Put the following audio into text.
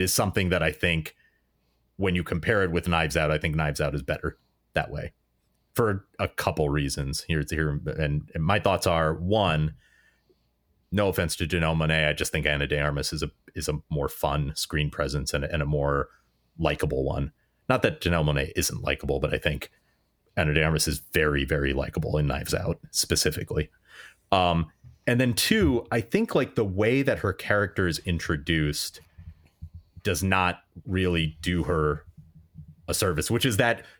is something that I think when you compare it with Knives Out, I think Knives Out is better that way. For a couple reasons. here, here and my thoughts are one, no offense to Janelle Monet, I just think Anna Dearmas is a is a more fun screen presence and, and a more likable one. Not that Janelle Monet isn't likable, but I think Anadams is very very likable in Knives Out specifically. Um and then two, I think like the way that her character is introduced does not really do her a service, which is that